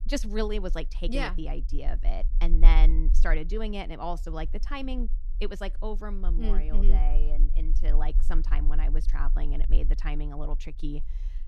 just really was like taking yeah. with the idea of it, and then started doing it. And it also like the timing. It was like over Memorial mm-hmm. Day and into like sometime when I was traveling, and it made the timing a little tricky.